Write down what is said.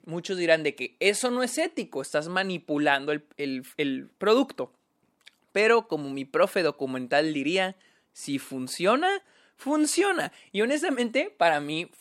muchos dirán de que eso no es ético, estás manipulando el, el, el producto. Pero como mi profe documental diría, si funciona, funciona. Y honestamente, para mí